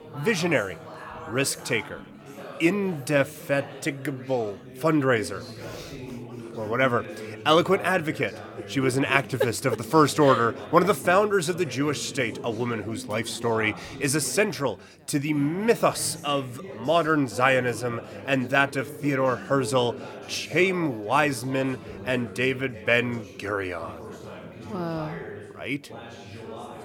visionary, risk taker, indefatigable fundraiser. Or, whatever. Eloquent advocate. She was an activist of the First Order, one of the founders of the Jewish state, a woman whose life story is essential to the mythos of modern Zionism and that of Theodore Herzl, Chaim Wiseman, and David Ben Gurion. Whoa. Right?